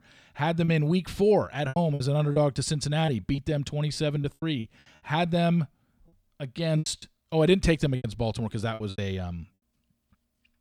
Had them in week 4 at home as an underdog to Cincinnati, beat them 27 to 3. Had them against oh I didn't take them against Baltimore cuz that was a um